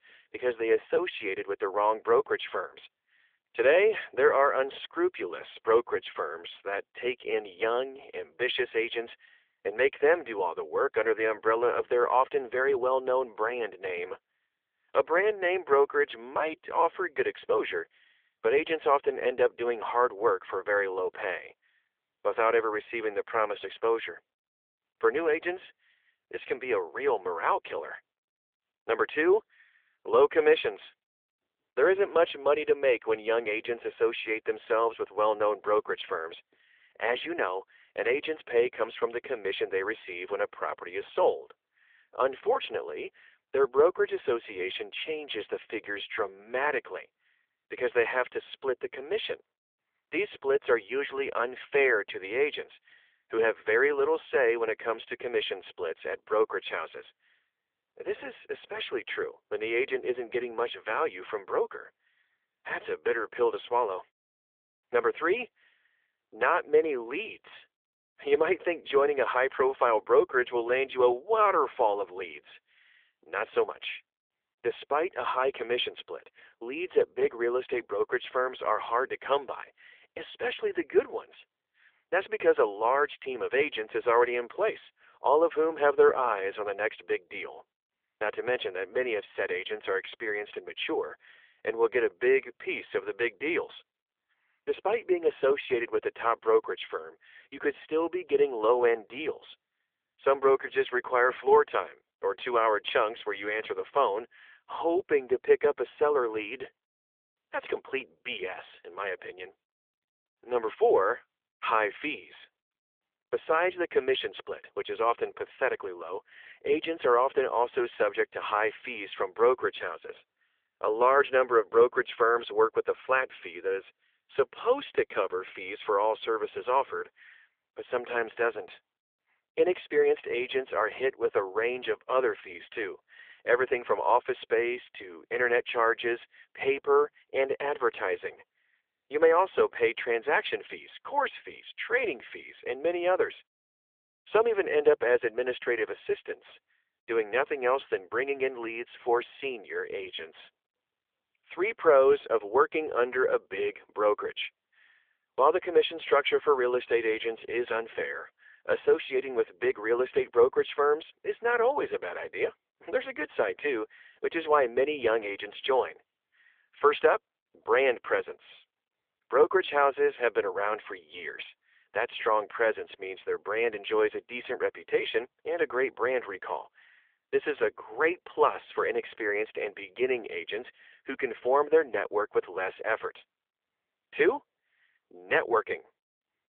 because they associated with the wrong brokerage firms today there are unscrupulous brokerage firms that take in young ambitious agents and make them do all the work under the umbrella of their often very well known brand name. A brand name brokerage might offer good exposure, but agents often end up doing hard work for very low pay without ever receiving the promised exposure. For new agents, this can be a real morale killer. Number two, low commissions. There isn't much money to make when young agents associate themselves with well known brokerage firms as you know an agent's pay comes from the commission they receive when a property is sold unfortunately their brokerage association changes the figures dramatically because they have to split the commission these splits are usually unfair to the agents who have very little say when it comes to commission splits at brokerage houses this is especially true when the agent isn't getting much value from broker that's a bitter pill to swallow number three not many leads. You might think joining a high profile brokerage will land you a waterfall of leads. Not so much. Despite a high commission split, leads at big real estate brokerage firms are hard to come by, especially the good ones. That's because a large team of agents is already in place, all of whom have their eyes on the next big deal. Not to mention that many of said agents are experienced and mature and will get a big piece of the big deals. Despite being associated with a top brokerage firm, you could still be getting low-end deals. Some brokerages require floor time or 2-hour chunks where you answer the phone hoping to pick up a seller lead. That's complete BS in my opinion. Number 4, high fees. Besides the commission split, which is often pathetically low, agents are often also subject to high fees from brokerage houses. A large number of brokerage firms work with a flat fee that is Supposed to cover fees for all services offered, but sometimes doesn't. Inexperienced agents are hit with a range of other fees, too everything from office space to internet charges, paper, and advertising. You may also pay transaction fees, course fees, trading fees, and many others. Some even end up as administrative assistants, doing nothing else than bringing in leads for senior agents. Three Pros of Working Under a Big Brokerage While the commission structure for real estate agents is unfair, associating with big real estate brokerage firms is not always a bad idea. There's a good side, too, which is why many young agents join. First up, brand presence. Brokerage houses have been around for years. That strong presence means their brand enjoys a decent reputation and a great brand recall. This is a great plus for inexperienced and beginning agents who can form their network with less effort. 2. Networking